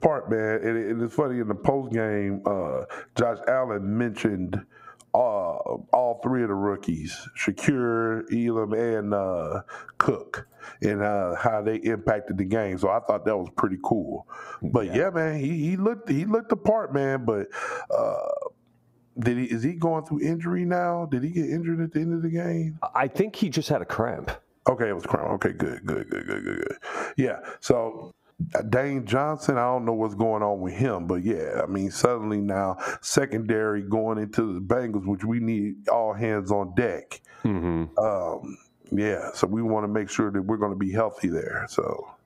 part, man. And it's funny in the post game, uh, Josh Allen mentioned uh, all three of the rookies, Shakur, Elam, and uh, Cook, and uh, how they impacted the game. So I thought that was pretty cool. But yeah, yeah man, he, he looked he looked the part, man. But. Uh, did he is he going through injury now? Did he get injured at the end of the game? I think he just had a cramp. Okay, it was a cramp. Okay, good, good, good, good, good, good, Yeah. So Dane Johnson, I don't know what's going on with him, but yeah, I mean, suddenly now secondary going into the Bengals, which we need all hands on deck. Mm-hmm. Um, yeah. So we want to make sure that we're gonna be healthy there. So